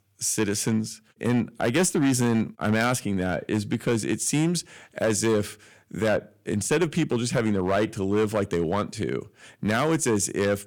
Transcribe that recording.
citizens? and i guess the reason i'm asking that is because it seems as if that instead of people just having the right to live like they want to now it's as if